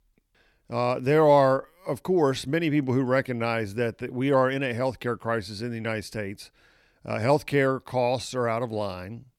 Uh, there are, of course, many people who recognize that, that we are in a healthcare crisis in the United States. Uh, healthcare costs are out of line,